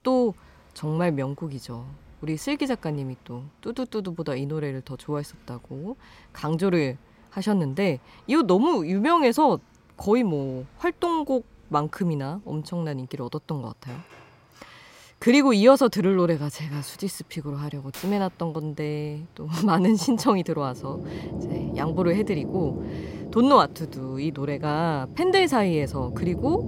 정말 명곡이죠. 우리 슬기 작가님이 또 뚜두뚜두보다 이 노래를 더 좋아했었다고 강조를 하셨는데 이거 너무 유명해서 거의 뭐 활동곡만큼이나 엄청난 인기를 얻었던 것 같아요. 그리고 이어서 들을 노래가 제가 수지스픽으로 하려고 찜해놨던 건데 또 많은 신청이 들어와서 이제 양보를 해드리고 돈노와 d 도이 노래가 팬들 사이에서 그리고